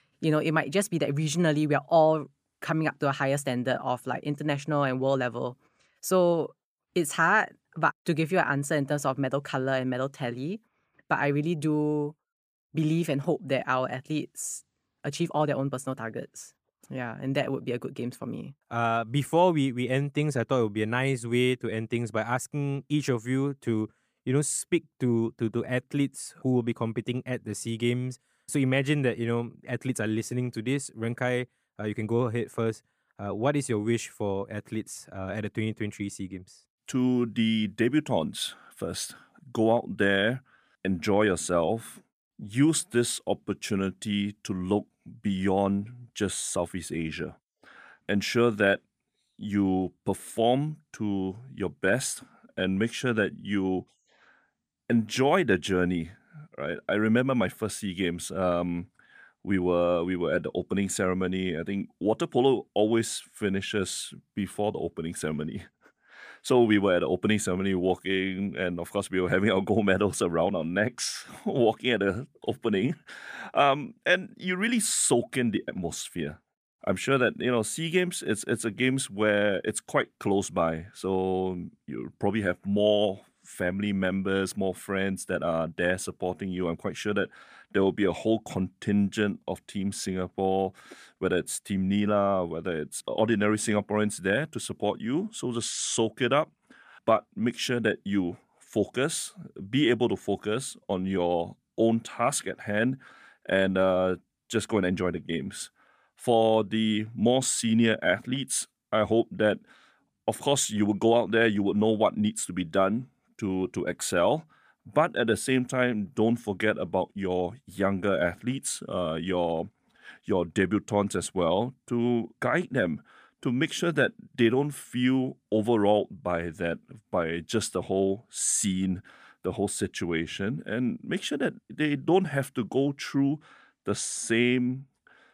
you know it might just be that regionally we are all coming up to a higher standard of like international and world level so it's hard but to give you an answer in terms of medal color and medal tally but I really do believe and hope that our athletes achieve all their own personal targets. Yeah, and that would be a good game for me. Uh, before we, we end things, I thought it would be a nice way to end things by asking each of you to, you know, speak to the to, to athletes who will be competing at the SEA Games. So imagine that, you know, athletes are listening to this. Renkai, uh, you can go ahead first. Uh, what is your wish for athletes uh, at the 2023 SEA Games? To the debutants first, go out there, Enjoy yourself. Use this opportunity to look beyond just Southeast Asia. Ensure that you perform to your best, and make sure that you enjoy the journey. Right. I remember my first Sea Games. Um, we were we were at the opening ceremony. I think water polo always finishes before the opening ceremony. So we were at the opening ceremony, walking, and of course we were having our gold medals around our necks, walking at the opening, um, and you really soak in the atmosphere. I'm sure that you know sea games. It's it's a games where it's quite close by, so you probably have more. Family members, more friends that are there supporting you. I'm quite sure that there will be a whole contingent of Team Singapore, whether it's Team Nila, whether it's ordinary Singaporeans there to support you. So just soak it up, but make sure that you focus, be able to focus on your own task at hand, and uh, just go and enjoy the games. For the more senior athletes, I hope that of course you will go out there. You will know what needs to be done. To, to excel, but at the same time, don't forget about your younger athletes, uh, your your debutants as well. To guide them, to make sure that they don't feel overwhelmed by that, by just the whole scene, the whole situation, and make sure that they don't have to go through the same